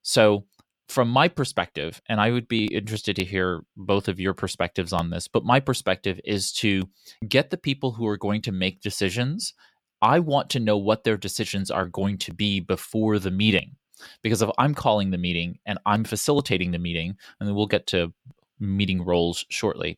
So, from my perspective, and I would be interested to hear both of your perspectives on this, but my perspective is to get the people who are going to make decisions. I want to know what their decisions are going to be before the meeting. Because if I'm calling the meeting and I'm facilitating the meeting, and then we'll get to meeting roles shortly,